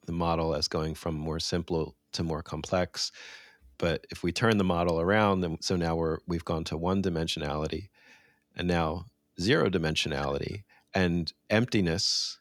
the model as going from more simple to more complex. But if we turn the model around, then so now' we're, we've gone to one dimensionality. and now zero dimensionality and emptiness